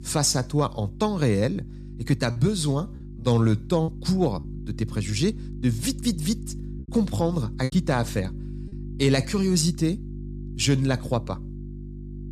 face à toi en temps réel et que tu as besoin, dans le temps court de tes préjugés, de vite, vite, vite. Comprendre à qui t'as affaire et la curiosité, je ne la crois pas.